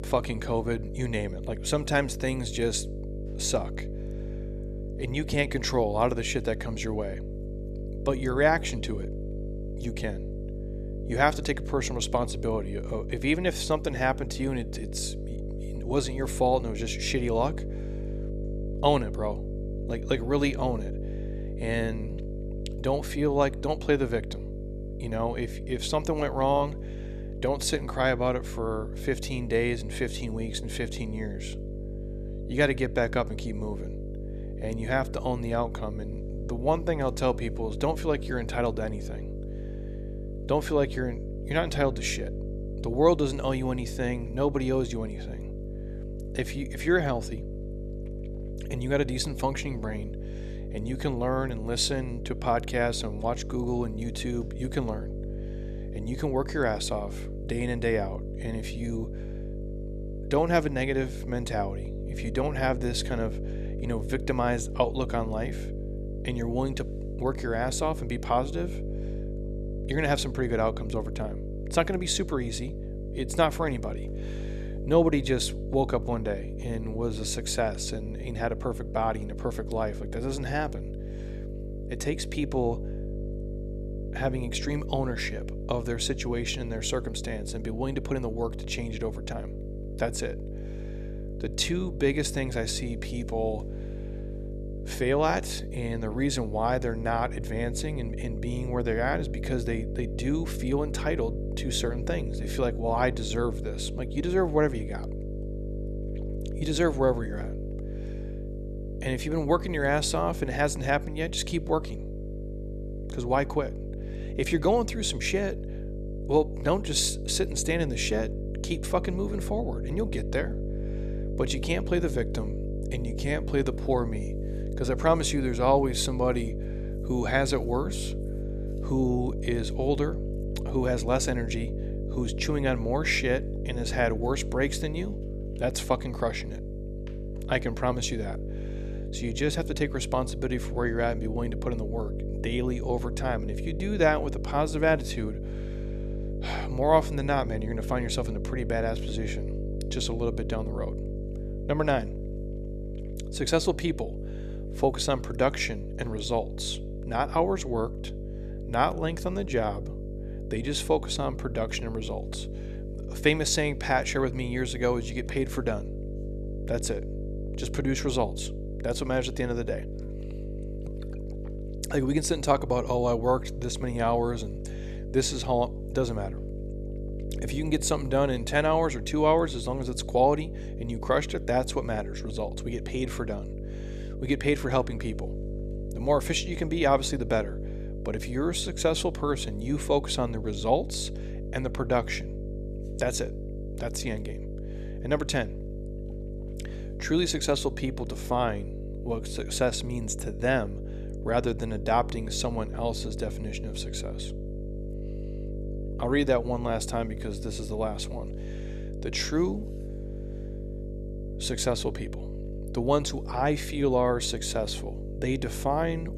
fucking covid, you name it. Like sometimes things just suck. And you can't control a lot of the shit that comes your way. But your reaction to it, you can. You have to take a personal responsibility. If even if something happened to you and it it's it wasn't your fault and it was just shitty luck, own it, bro. Like like really own it and don't feel like don't play the victim. You know, if if something went wrong, don't sit and cry about it for 15 days and 15 weeks and 15 years. You got to get back up and keep moving. And you have to own the outcome and the one thing I'll tell people is don't feel like you're entitled to anything. Don't feel like you're in, you're not entitled to shit. The world doesn't owe you anything. Nobody owes you anything. If you if you're healthy and you got a decent functioning brain and you can learn and listen to podcasts and watch Google and YouTube, you can learn and you can work your ass off day in and day out and if you don't have a negative mentality if you don't have this kind of you know victimized outlook on life and you're willing to work your ass off and be positive you're going to have some pretty good outcomes over time it's not going to be super easy it's not for anybody nobody just woke up one day and was a success and, and had a perfect body and a perfect life like that doesn't happen it takes people Having extreme ownership of their situation and their circumstance and be willing to put in the work to change it over time. That's it. The two biggest things I see people fail at, and the reason why they're not advancing and in, in being where they're at, is because they, they do feel entitled to certain things. They feel like, well, I deserve this. I'm like, you deserve whatever you got, you deserve wherever you're at. And if you've been working your ass off and it hasn't happened yet, just keep working because why quit? If you're going through some shit, well, don't just sit and stand in the shit. Keep fucking moving forward and you'll get there. But you can't play the victim and you can't play the poor me. Because I promise you, there's always somebody who has it worse, who is older, who has less energy, who's chewing on more shit and has had worse breaks than you. That's fucking crushing it. I can promise you that. So, you just have to take responsibility for where you're at and be willing to put in the work daily over time. And if you do that with a positive attitude, more often than not, man, you're going to find yourself in a pretty badass position just a little bit down the road. Number nine, successful people focus on production and results, not hours worked, not length on the job. They just focus on production and results. A famous saying Pat shared with me years ago is you get paid for done. That's it, just produce results. That's what matters at the end of the day. Like we can sit and talk about, oh, I worked this many hours and this is how it doesn't matter. If you can get something done in 10 hours or two hours, as long as it's quality and you crushed it, that's what matters. Results. We get paid for done. We get paid for helping people. The more efficient you can be, obviously the better. But if you're a successful person, you focus on the results and the production. That's it. That's the end game. And number 10 truly successful people define what success means to them rather than adopting someone else's definition of success i'll read that one last time because this is the last one the true successful people the ones who i feel are successful they define